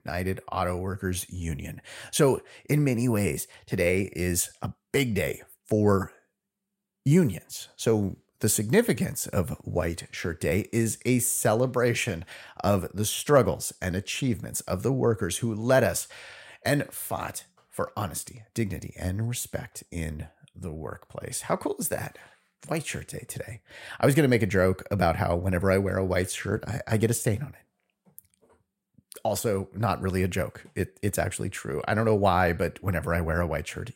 Auto Workers Union. So, in many ways, today is a big day for unions. So, the significance of White Shirt Day is a celebration of the struggles and achievements of the workers who led us and fought for honesty, dignity, and respect in. The workplace. How cool is that? White shirt day today. I was gonna make a joke about how whenever I wear a white shirt, I, I get a stain on it. Also, not really a joke. It, it's actually true. I don't know why, but whenever I wear a white shirt,